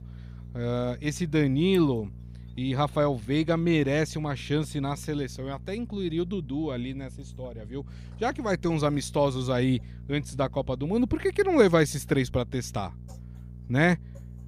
esse Danilo. E Rafael Veiga merece uma chance na seleção. Eu até incluiria o Dudu ali nessa história, viu? Já que vai ter uns amistosos aí antes da Copa do Mundo, por que, que não levar esses três para testar? Né?